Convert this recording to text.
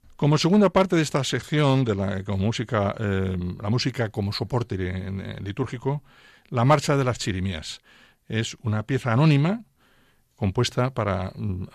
Como segunda parte de esta sección de la, como música, eh, la música como soporte litúrgico, La marcha de las chirimías. Es una pieza anónima compuesta para